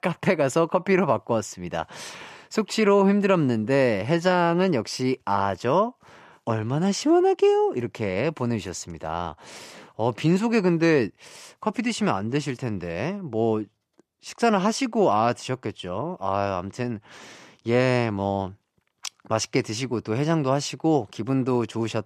카페 가서 커피로 바꾸었습니다. 숙취로 힘들었는데 해장은 역시, 아죠? 얼마나 시원하게요? 이렇게 보내주셨습니다. 어, 빈속에 근데 커피 드시면 안되실 텐데. 뭐, 식사는 하시고, 아, 드셨겠죠? 아유, 암튼, 예, 뭐. 맛있게 드시고 또 해장도 하시고 기분도